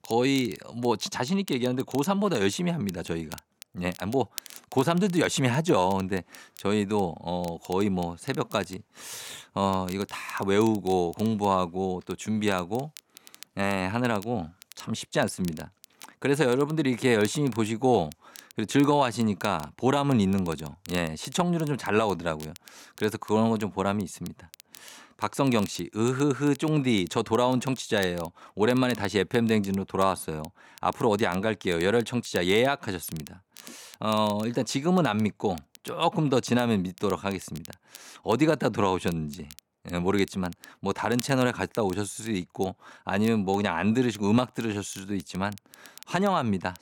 거의, 뭐, 자신있게 얘기하는데 고3보다 열심히 합니다, 저희가. 예, 뭐, 고3들도 열심히 하죠. 근데 저희도, 어, 거의 뭐, 새벽까지, 어, 이거 다 외우고, 공부하고, 또 준비하고, 예, 하느라고 참 쉽지 않습니다. 그래서 여러분들이 이렇게 열심히 보시고, 그리고 즐거워하시니까 보람은 있는 거죠. 예, 시청률은 좀잘 나오더라고요. 그래서 그런 건좀 보람이 있습니다. 박성경 씨 으흐흐 쫑디 저 돌아온 청취자예요 오랜만에 다시 fm 댕진으로 돌아왔어요 앞으로 어디 안 갈게요 열혈 청취자 예약하셨습니다 어, 일단 지금은 안 믿고 조금 더 지나면 믿도록 하겠습니다 어디 갔다 돌아오셨는지 예, 모르겠지만 뭐 다른 채널에 갔다 오셨을 수도 있고 아니면 뭐 그냥 안 들으시고 음악 들으셨을 수도 있지만 환영합니다